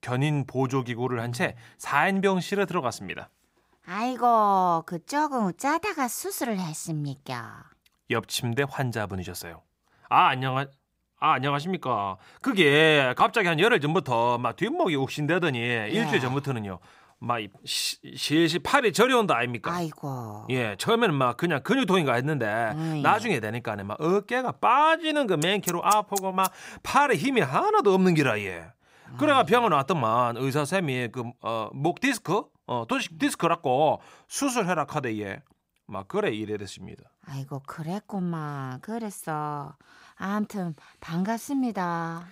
견인 보조기구를 한채사인 병실에 들어갔습니다 아이고 그쪽은 짜다가 수술을 했습니까 옆 침대 환자분이셨어요 아 안녕하 아 안녕하십니까 그게 갑자기 한 열흘 전부터 막 뒷목이 욱신대더니 일주일 전부터는요. 예. 마이, 시, 시, 시, 팔이 저려온다 아닙니까? 아이고. 예, 처음에는 막 그냥 근육통인가 했는데, 음, 나중에 예. 되니까는 막 어깨가 빠지는 그 맨키로 아프고 막 팔에 힘이 하나도 없는 길라 예. 아이고. 그래가 병원 왔더만 의사쌤이 그, 어, 목 디스크? 어, 도 디스크라고 수술해라 카드 예. 막 그래 이래 됐습니다. 아이고 그랬구만. 그랬어. 아무튼 반갑습니다.